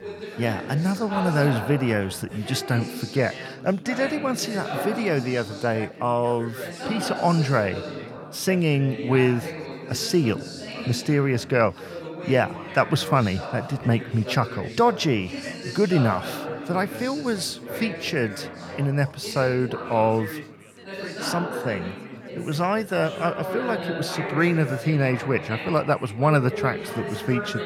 yeah another one of those videos that you just don't forget um did anyone see that video the other day of Peter Andre singing with a seal? Mysterious Girl. Yeah, that was funny. That did make me chuckle. Dodgy, good enough, that I feel was featured in an episode of something. It was either, I feel like it was Sabrina the Teenage Witch. I feel like that was one of the tracks that was